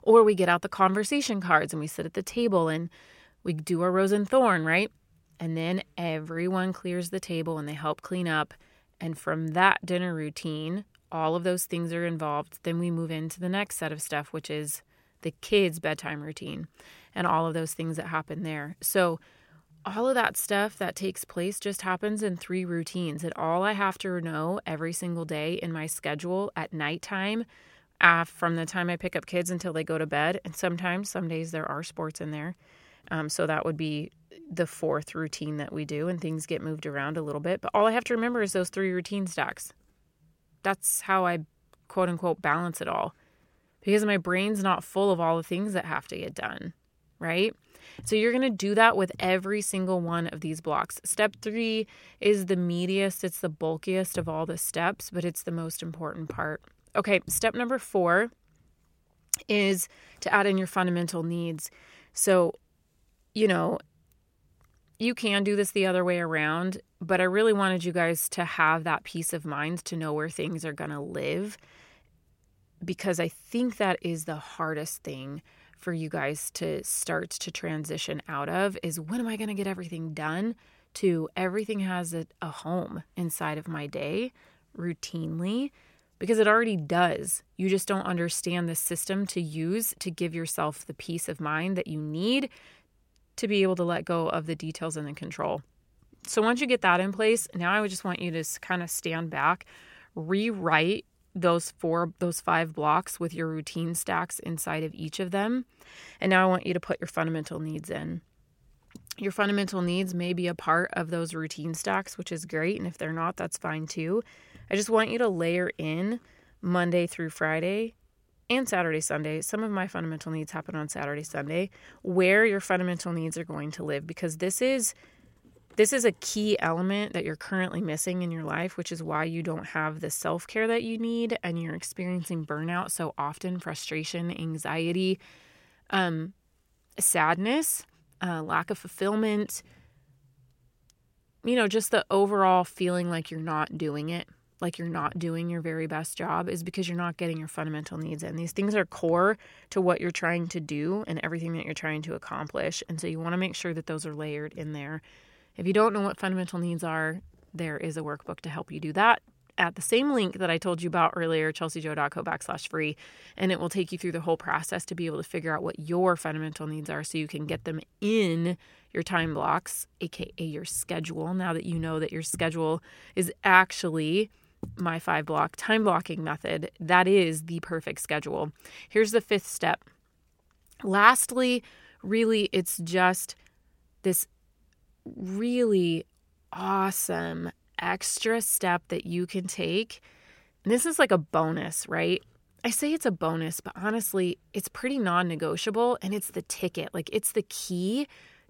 Or we get out the conversation cards and we sit at the table and we do our rose and thorn, right? And then everyone clears the table and they help clean up. And from that dinner routine, all of those things are involved. Then we move into the next set of stuff, which is. The kids' bedtime routine and all of those things that happen there. So, all of that stuff that takes place just happens in three routines. And all I have to know every single day in my schedule at nighttime uh, from the time I pick up kids until they go to bed. And sometimes, some days there are sports in there. Um, so, that would be the fourth routine that we do and things get moved around a little bit. But all I have to remember is those three routine stacks. That's how I quote unquote balance it all. Because my brain's not full of all the things that have to get done, right? So, you're gonna do that with every single one of these blocks. Step three is the meatiest, it's the bulkiest of all the steps, but it's the most important part. Okay, step number four is to add in your fundamental needs. So, you know, you can do this the other way around, but I really wanted you guys to have that peace of mind to know where things are gonna live. Because I think that is the hardest thing for you guys to start to transition out of is when am I going to get everything done to everything has a, a home inside of my day routinely? Because it already does. You just don't understand the system to use to give yourself the peace of mind that you need to be able to let go of the details and the control. So once you get that in place, now I would just want you to kind of stand back, rewrite. Those four, those five blocks with your routine stacks inside of each of them. And now I want you to put your fundamental needs in. Your fundamental needs may be a part of those routine stacks, which is great. And if they're not, that's fine too. I just want you to layer in Monday through Friday and Saturday, Sunday. Some of my fundamental needs happen on Saturday, Sunday, where your fundamental needs are going to live because this is this is a key element that you're currently missing in your life which is why you don't have the self-care that you need and you're experiencing burnout so often frustration anxiety um, sadness uh, lack of fulfillment you know just the overall feeling like you're not doing it like you're not doing your very best job is because you're not getting your fundamental needs and these things are core to what you're trying to do and everything that you're trying to accomplish and so you want to make sure that those are layered in there if you don't know what fundamental needs are, there is a workbook to help you do that at the same link that I told you about earlier, chelseajo.co backslash free. And it will take you through the whole process to be able to figure out what your fundamental needs are so you can get them in your time blocks, aka your schedule. Now that you know that your schedule is actually my five block time blocking method, that is the perfect schedule. Here's the fifth step. Lastly, really, it's just this Really awesome extra step that you can take. And this is like a bonus, right? I say it's a bonus, but honestly, it's pretty non negotiable and it's the ticket. Like it's the key